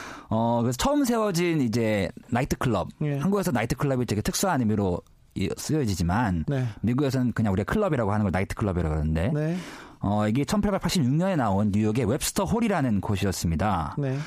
어, 그래서 처음 세워진 이제 나이트 클럽. 네. 한국에서 나이트 클럽이 되게 특수한 의미로 쓰여지지만 네. 미국에서는 그냥 우리가 클럽이라고 하는 걸 나이트 클럽이라고 하는데 네. 어, 이게 1886년에 나온 뉴욕의 웹스터 홀이라는 곳이었습니다.